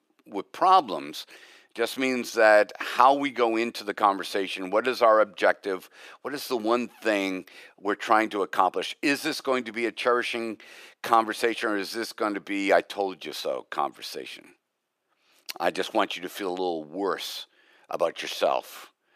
with problems, it just means that how we go into the conversation, what is our objective? What is the one thing we're trying to accomplish? Is this going to be a cherishing conversation or is this going to be I told you so conversation? I just want you to feel a little worse about yourself